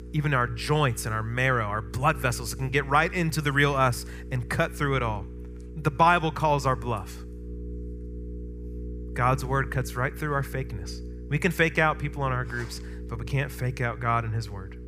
Even our joints and our marrow, our blood vessels, can get right into the real us and cut through it all. The Bible calls our bluff. God's word cuts right through our fakeness. We can fake out people in our groups, but we can't fake out God and His word.